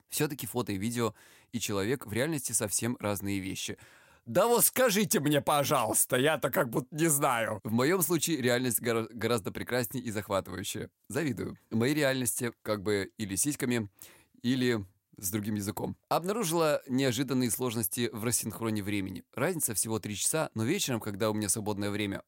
Все-таки фото и видео и человек в реальности совсем разные вещи. Да вот скажите мне, пожалуйста, я-то как будто не знаю. В моем случае реальность гораздо прекраснее и захватывающая. Завидую. Мои реальности, как бы или сиськами, или с другим языком. Обнаружила неожиданные сложности в рассинхроне времени. Разница всего три часа, но вечером, когда у меня свободное время,